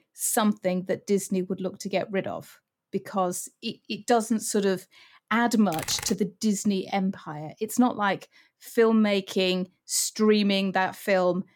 something that disney would look to get rid of because it, it doesn't sort of add much to the disney empire it's not like filmmaking streaming that film